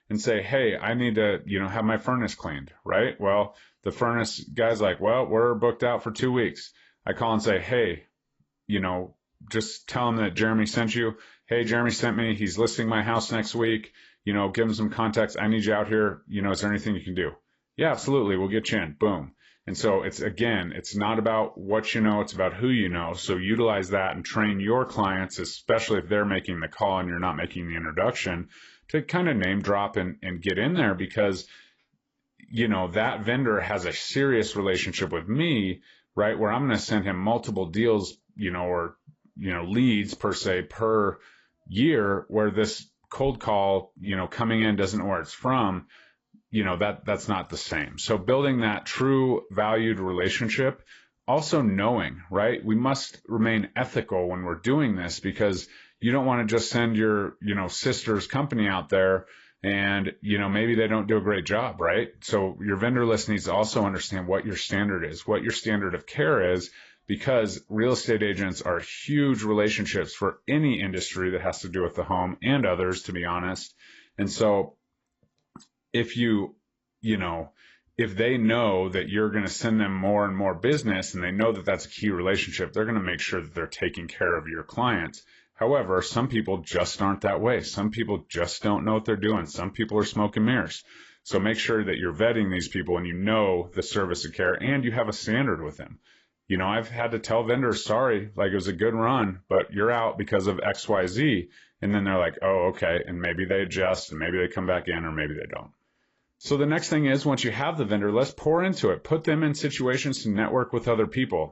and say hey i need to you know have my furnace cleaned right well the furnace guys like well we're booked out for 2 weeks i call and say hey you know just tell them that jeremy sent you hey jeremy sent me he's listing my house next week you know give him some context i need you out here you know is there anything you can do yeah absolutely we'll get you in boom and so it's again, it's not about what you know, it's about who you know. So utilize that and train your clients, especially if they're making the call and you're not making the introduction, to kind of name drop and, and get in there because you know that vendor has a serious relationship with me, right? Where I'm gonna send him multiple deals, you know, or you know, leads per se per year where this cold call, you know, coming in doesn't know where it's from you know that that's not the same so building that true valued relationship also knowing right we must remain ethical when we're doing this because you don't want to just send your you know sister's company out there and you know maybe they don't do a great job right so your vendor list needs to also understand what your standard is what your standard of care is because real estate agents are huge relationships for any industry that has to do with the home and others to be honest and so if you, you know, if they know that you're going to send them more and more business and they know that that's a key relationship, they're going to make sure that they're taking care of your clients. However, some people just aren't that way. Some people just don't know what they're doing. Some people are smoking mirrors. So make sure that you're vetting these people and you know the service of care and you have a standard with them. You know, I've had to tell vendors, sorry, like it was a good run, but you're out because of X, Y, Z. And then they're like, oh, okay. And maybe they adjust and maybe they come back in or maybe they don't. So the next thing is, once you have the vendor, let's pour into it. Put them in situations to network with other people.